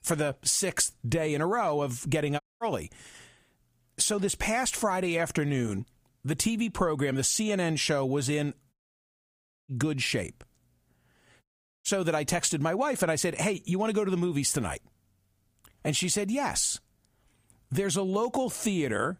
for the sixth day in a row of getting up early so this past friday afternoon the tv program the cnn show was in good shape much so that i texted my wife and i said hey you want to go to the movies tonight and she said yes. There's a local theater